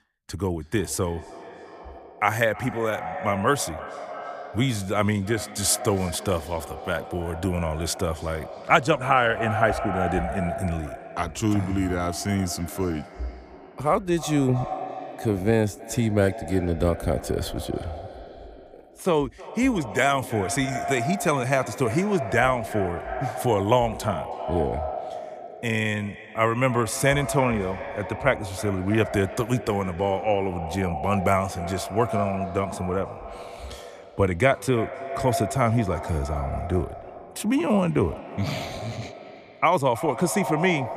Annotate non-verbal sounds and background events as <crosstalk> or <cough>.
to go with this. So, I had people at my mercy. We—I mean, just just throwing stuff off the backboard, doing all this stuff. Like, I jumped higher in high school than I did in in the league. I truly believe that I've seen some footage. How did you convince T Mac to get in the dunk contest with you? So he was down for it. See, he telling half the story. He was down for it for a long time. Yeah. And I remember San Antonio at the practice facility. We up there, we th- throwing the ball all over the gym, bun bouncing, just working on dunks and whatever. But it got to close to time. He's like, "Cuz I don't want to do it." To me, you want to do it. <laughs> I was all for it. Cause see, for me,